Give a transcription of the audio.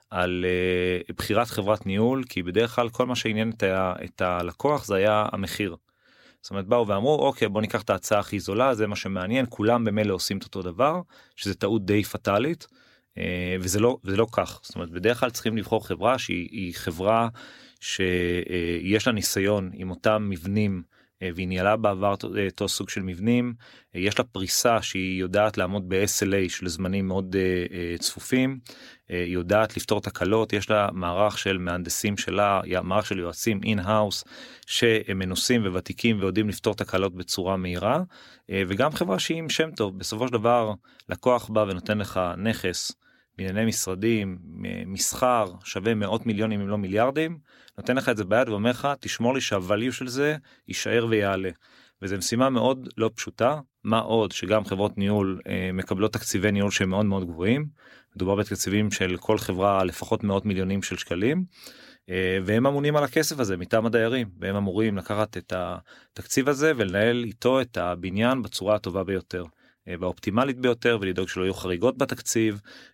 על בחירת חברת ניהול כי בדרך כלל כל מה שעניין את הלקוח זה היה המחיר. זאת אומרת באו ואמרו אוקיי בוא ניקח את ההצעה הכי זולה זה מה שמעניין כולם במילא עושים את אותו דבר שזה טעות די פטאלית. וזה לא זה לא כך זאת אומרת, בדרך כלל צריכים לבחור חברה שהיא חברה שיש לה ניסיון עם אותם מבנים. והיא ניהלה בעבר אותו סוג של מבנים יש לה פריסה שהיא יודעת לעמוד ב-SLA של זמנים מאוד uh, צפופים היא יודעת לפתור תקלות יש לה מערך של מהנדסים שלה, מערך של יועצים אין-האוס, שהם מנוסים וותיקים ויודעים לפתור תקלות בצורה מהירה וגם חברה שהיא עם שם טוב בסופו של דבר לקוח בא ונותן לך נכס. בנייני משרדים מסחר שווה מאות מיליונים אם לא מיליארדים נותן לך את זה ביד ואומר לך תשמור לי שהvalue של זה יישאר ויעלה וזו משימה מאוד לא פשוטה מה עוד שגם חברות ניהול מקבלות תקציבי ניהול שמאוד מאוד גבוהים מדובר בתקציבים של כל חברה לפחות מאות מיליונים של שקלים והם אמונים על הכסף הזה מטעם הדיירים והם אמורים לקחת את התקציב הזה ולנהל איתו את הבניין בצורה הטובה ביותר. והאופטימלית ביותר ולדאוג שלא יהיו חריגות בתקציב